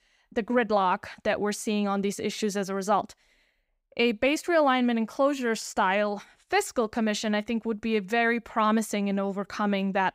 the gridlock that we're seeing on these issues as a result. A base realignment and closure style. Fiscal Commission, I think, would be a very promising in overcoming that